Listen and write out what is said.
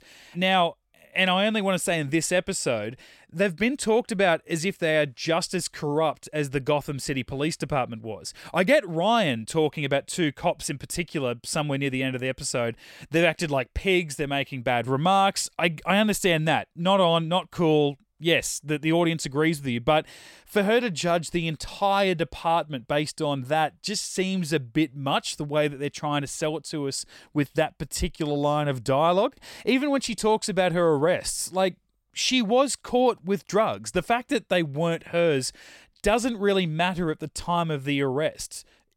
Now and I only want to say in this episode, they've been talked about as if they are just as corrupt as the Gotham City Police Department was. I get Ryan talking about two cops in particular somewhere near the end of the episode. They've acted like pigs, they're making bad remarks. I, I understand that. Not on, not cool. Yes, the, the audience agrees with you, but for her to judge the entire department based on that just seems a bit much the way that they're trying to sell it to us with that particular line of dialogue. Even when she talks about her arrests, like she was caught with drugs. The fact that they weren't hers doesn't really matter at the time of the arrest.